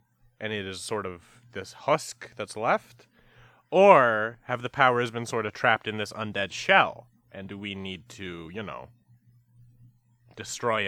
And it is sort of this husk that's left? Or have the powers been sort of trapped in this undead shell? And do we need to, you know, destroy